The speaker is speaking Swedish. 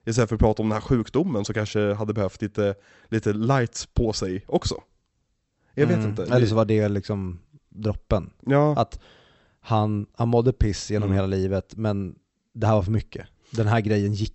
Istället för att prata om den här sjukdomen så kanske hade behövt lite, lite light på sig också. Jag vet mm. inte. Eller så var det liksom droppen. Ja. Att, han, han mådde piss genom mm. hela livet, men det här var för mycket. Den här grejen